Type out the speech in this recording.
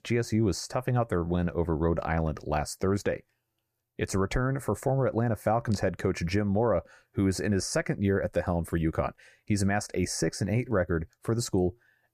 gsu was stuffing out their win over rhode island last thursday it's a return for former atlanta falcons head coach jim mora who is in his second year at the helm for yukon he's amassed a 6-8 record for the school